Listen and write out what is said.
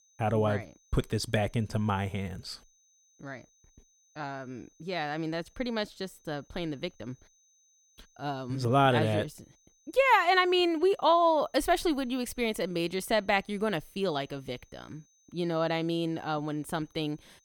How do right. I put this back into my hands? Right. Um, Yeah. I mean, that's pretty much just uh, playing the victim. Um, There's a lot of that. Yeah. And I mean, we all, especially when you experience a major setback, you're going to feel like a victim you know what i mean uh, when something